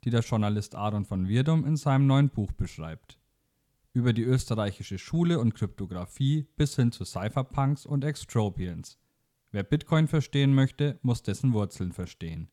die der Journalist Aaron von Wirdum in seinem neuen Buch beschreibt. Über die österreichische Schule und Kryptographie bis hin zu Cypherpunks und Extropians. Wer Bitcoin verstehen möchte, muss dessen Wurzeln verstehen.